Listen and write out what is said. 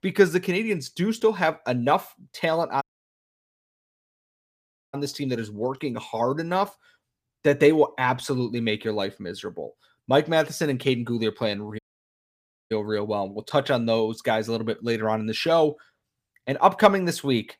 because the Canadians do still have enough talent on this team that is working hard enough that they will absolutely make your life miserable. Mike Matheson and Caden Goulier are playing real, real well. And we'll touch on those guys a little bit later on in the show. And upcoming this week,